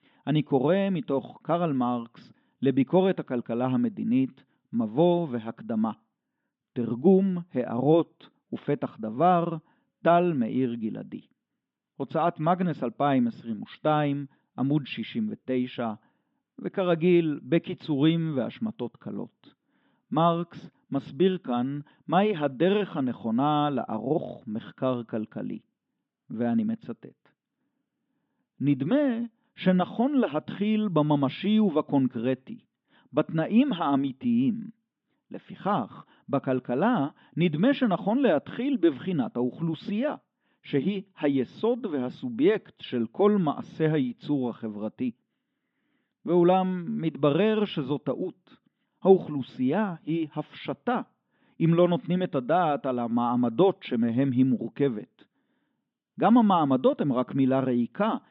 אני קורא מתוך קרל מרקס לביקורת הכלכלה המדינית מבוא והקדמה. תרגום, הערות ופתח דבר. טל מאיר גלעדי, הוצאת מגנס 2022, עמוד 69, וכרגיל בקיצורים והשמטות קלות. מרקס מסביר כאן מהי הדרך הנכונה לערוך מחקר כלכלי, ואני מצטט: נדמה שנכון להתחיל בממשי ובקונקרטי, בתנאים האמיתיים. לפיכך, בכלכלה נדמה שנכון להתחיל בבחינת האוכלוסייה, שהיא היסוד והסובייקט של כל מעשה הייצור החברתי. ואולם, מתברר שזו טעות. האוכלוסייה היא הפשטה, אם לא נותנים את הדעת על המעמדות שמהם היא מורכבת. גם המעמדות הן רק מילה ריקה,